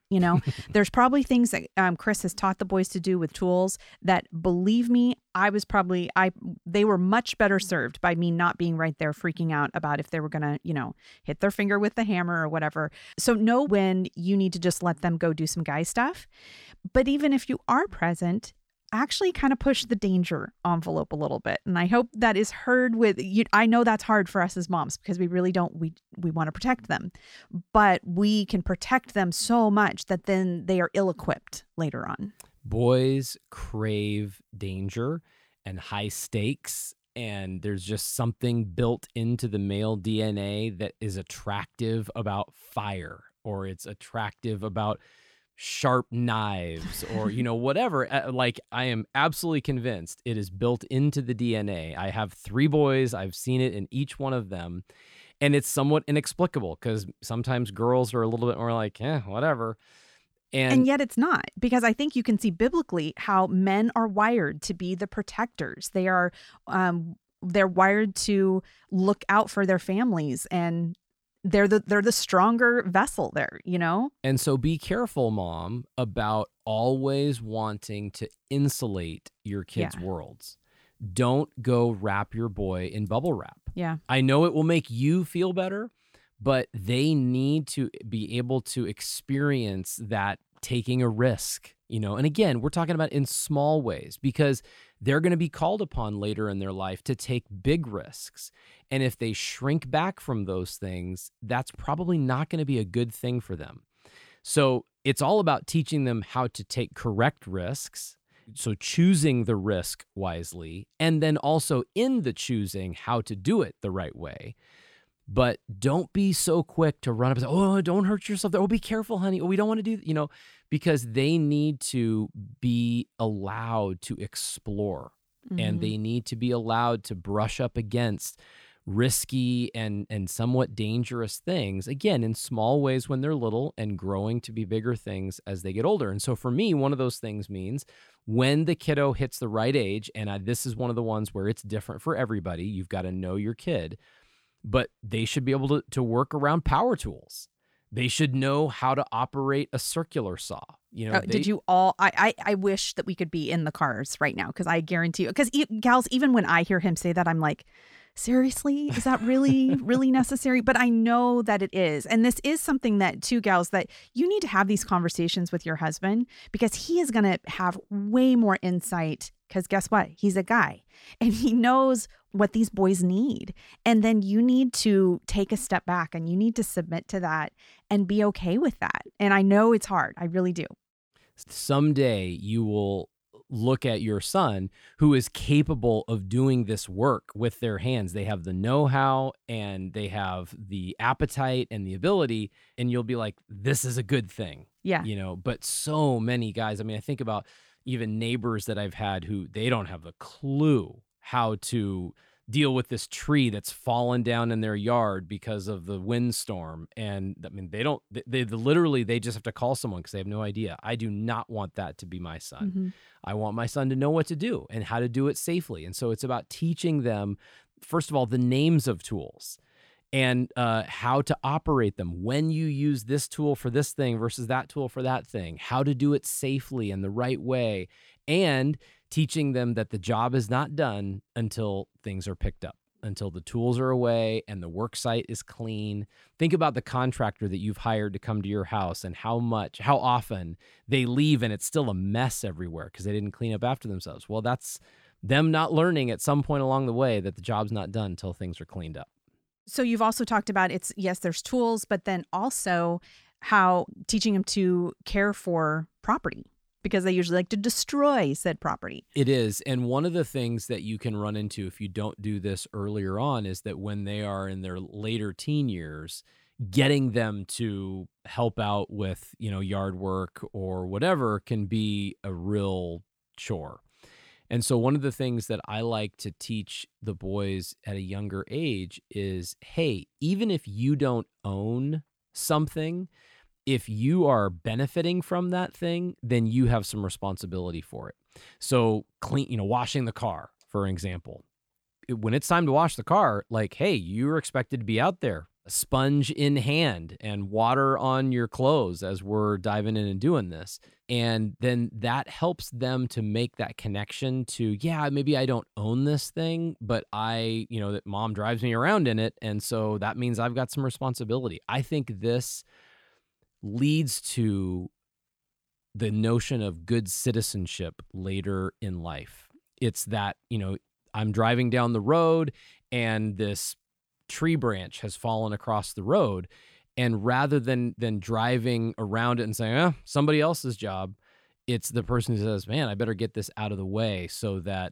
you know there's probably things that um, chris has taught the boys to do with tools that believe me i was probably i they were much better served by me not being right there freaking out about if they were gonna you know hit their finger with the hammer or whatever so know when you need to just let them go do some guy stuff but even if you are present Actually kind of push the danger envelope a little bit. And I hope that is heard with you. I know that's hard for us as moms because we really don't we we want to protect them, but we can protect them so much that then they are ill-equipped later on. Boys crave danger and high stakes, and there's just something built into the male DNA that is attractive about fire or it's attractive about sharp knives or you know whatever like i am absolutely convinced it is built into the dna i have three boys i've seen it in each one of them and it's somewhat inexplicable because sometimes girls are a little bit more like yeah whatever and-, and yet it's not because i think you can see biblically how men are wired to be the protectors they are um, they're wired to look out for their families and they're the, they're the stronger vessel there, you know? And so be careful, mom, about always wanting to insulate your kids' yeah. worlds. Don't go wrap your boy in bubble wrap. Yeah. I know it will make you feel better, but they need to be able to experience that. Taking a risk, you know, and again, we're talking about in small ways because they're going to be called upon later in their life to take big risks. And if they shrink back from those things, that's probably not going to be a good thing for them. So it's all about teaching them how to take correct risks. So choosing the risk wisely, and then also in the choosing how to do it the right way but don't be so quick to run up and say oh don't hurt yourself oh be careful honey oh, we don't want to do that. you know because they need to be allowed to explore mm-hmm. and they need to be allowed to brush up against risky and, and somewhat dangerous things again in small ways when they're little and growing to be bigger things as they get older and so for me one of those things means when the kiddo hits the right age and I, this is one of the ones where it's different for everybody you've got to know your kid but they should be able to, to work around power tools they should know how to operate a circular saw you know they- did you all I, I I wish that we could be in the cars right now because i guarantee you because e- gals even when i hear him say that i'm like seriously is that really really necessary but i know that it is and this is something that too gals that you need to have these conversations with your husband because he is gonna have way more insight because guess what he's a guy and he knows what these boys need. And then you need to take a step back and you need to submit to that and be okay with that. And I know it's hard. I really do. Someday you will look at your son who is capable of doing this work with their hands. They have the know how and they have the appetite and the ability, and you'll be like, this is a good thing. Yeah. You know, but so many guys, I mean, I think about even neighbors that I've had who they don't have a clue. How to deal with this tree that's fallen down in their yard because of the windstorm? And I mean, they don't—they they literally, they just have to call someone because they have no idea. I do not want that to be my son. Mm-hmm. I want my son to know what to do and how to do it safely. And so, it's about teaching them, first of all, the names of tools and uh, how to operate them when you use this tool for this thing versus that tool for that thing how to do it safely and the right way and teaching them that the job is not done until things are picked up until the tools are away and the work site is clean think about the contractor that you've hired to come to your house and how much how often they leave and it's still a mess everywhere because they didn't clean up after themselves well that's them not learning at some point along the way that the job's not done until things are cleaned up so, you've also talked about it's yes, there's tools, but then also how teaching them to care for property because they usually like to destroy said property. It is. And one of the things that you can run into if you don't do this earlier on is that when they are in their later teen years, getting them to help out with, you know, yard work or whatever can be a real chore. And so, one of the things that I like to teach the boys at a younger age is hey, even if you don't own something, if you are benefiting from that thing, then you have some responsibility for it. So, clean, you know, washing the car, for example, when it's time to wash the car, like, hey, you're expected to be out there. A sponge in hand and water on your clothes as we're diving in and doing this. And then that helps them to make that connection to, yeah, maybe I don't own this thing, but I, you know, that mom drives me around in it. And so that means I've got some responsibility. I think this leads to the notion of good citizenship later in life. It's that, you know, I'm driving down the road and this. Tree branch has fallen across the road, and rather than than driving around it and saying, oh, somebody else's job," it's the person who says, "Man, I better get this out of the way so that